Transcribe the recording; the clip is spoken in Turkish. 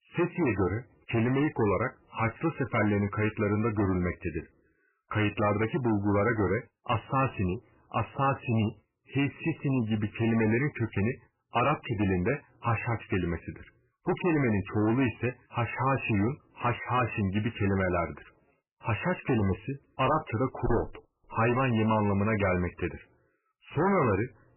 Sesiye göre kelime ilk olarak Haçlı Seferlerinin kayıtlarında görülmektedir. Kayıtlardaki bulgulara göre Assasini, assassini, hissini gibi kelimelerin kökeni Arapça dilinde haşhaş kelimesidir. Bu kelimenin çoğulu ise haşhaşiyun, haşhaşin gibi kelimelerdir. Haşhaş kelimesi Arapçada kuru ot, hayvan yeme anlamına gelmektedir. Sonraları